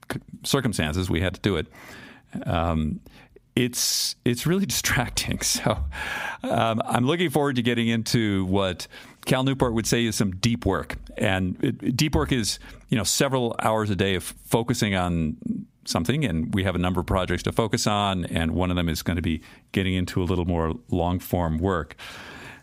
circumstances, we had to do it. Um, it's it's really distracting. So um, I'm looking forward to getting into what Cal Newport would say is some deep work. And it, deep work is, you know, several hours a day of focusing on something. And we have a number of projects to focus on. And one of them is going to be getting into a little more long form work.